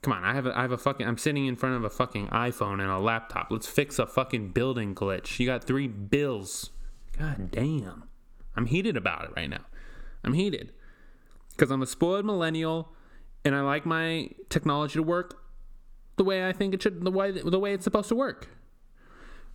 Come on, i have a i have a fucking i'm sitting in front of a fucking iphone and a laptop. Let's fix a fucking building glitch. You got 3 bills. God damn. I'm heated about it right now. I'm heated because I'm a spoiled millennial and I like my technology to work the way I think it should, the way, the way it's supposed to work.